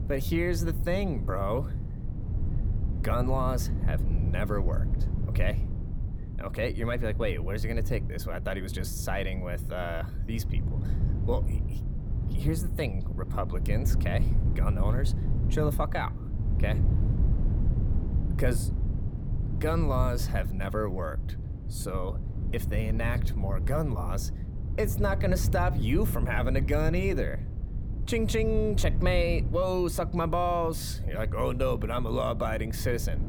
But here's the thing, bro. Gun laws have never worked, okay? Okay, you might be like, "Wait, where is he going to take this? Well, I thought he was just siding with uh, these people." Well, he, he, here's the thing, Republicans, okay, gun owners, chill the fuck out, okay? Cuz gun laws have never worked. So if they enact more gun laws it's not gonna stop you from having a gun either ching ching checkmate whoa suck my balls you're like oh no but i'm a law-abiding citizen